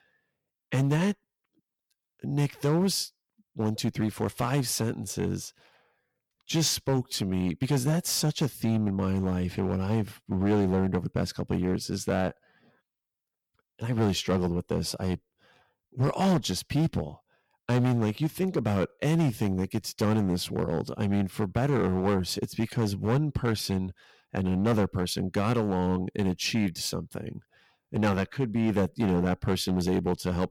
And that, Nick, those one, two, three, four, five sentences just spoke to me because that's such a theme in my life. And what I've really learned over the past couple of years is that, and I really struggled with this. I, we're all just people. I mean, like you think about anything that gets done in this world, I mean, for better or worse, it's because one person and another person got along and achieved something. And now that could be that, you know, that person was able to